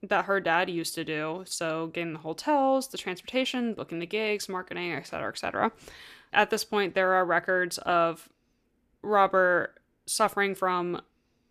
that her dad used to do. So, getting the hotels, the transportation, booking the gigs, marketing, et cetera, et cetera. At this point, there are records of Robert suffering from,